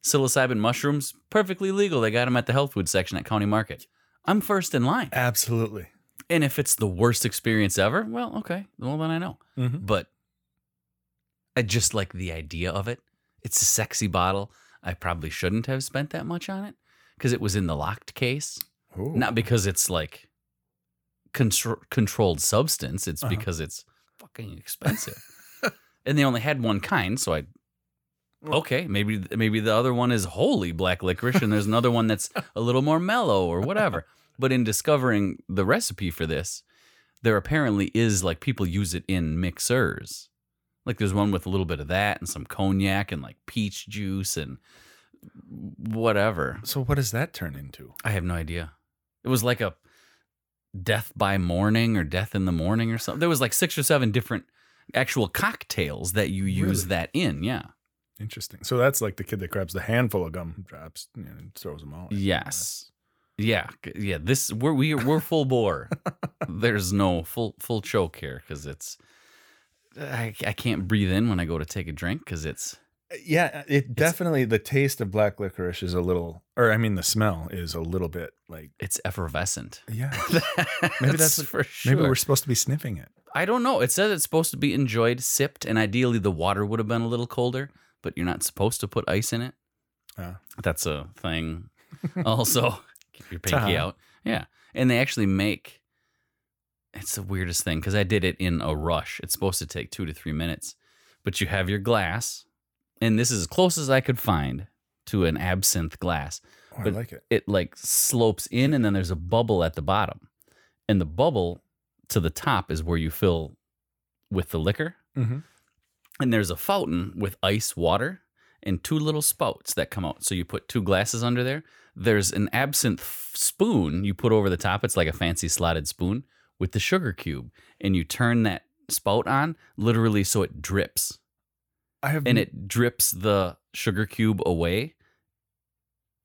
psilocybin mushrooms perfectly legal they got them at the health food section at county market i'm first in line absolutely and if it's the worst experience ever well okay well then i know mm-hmm. but i just like the idea of it it's a sexy bottle i probably shouldn't have spent that much on it because it was in the locked case Ooh. not because it's like contro- controlled substance it's uh-huh. because it's fucking expensive and they only had one kind so i Okay, maybe maybe the other one is holy black licorice and there's another one that's a little more mellow or whatever. But in discovering the recipe for this, there apparently is like people use it in mixers. Like there's one with a little bit of that and some cognac and like peach juice and whatever. So what does that turn into? I have no idea. It was like a Death by Morning or Death in the Morning or something. There was like 6 or 7 different actual cocktails that you use really? that in, yeah. Interesting. So that's like the kid that grabs the handful of gum, drops and throws them all. In yes. The yeah. Yeah. This we we're, we're, we're full bore. There's no full full choke here because it's I, I can't breathe in when I go to take a drink because it's yeah it it's, definitely the taste of black licorice is a little or I mean the smell is a little bit like it's effervescent yeah maybe that's for sure. maybe we're supposed to be sniffing it I don't know it says it's supposed to be enjoyed sipped and ideally the water would have been a little colder but you're not supposed to put ice in it, uh, that's a thing also. Keep your pinky Ta-ha. out. Yeah. And they actually make, it's the weirdest thing, because I did it in a rush. It's supposed to take two to three minutes. But you have your glass, and this is as close as I could find to an absinthe glass. Oh, but I like it. It, like, slopes in, and then there's a bubble at the bottom. And the bubble to the top is where you fill with the liquor. Mm-hmm. And there's a fountain with ice water and two little spouts that come out. So you put two glasses under there. There's an absinthe spoon you put over the top. It's like a fancy slotted spoon with the sugar cube. And you turn that spout on literally so it drips. I have and been... it drips the sugar cube away.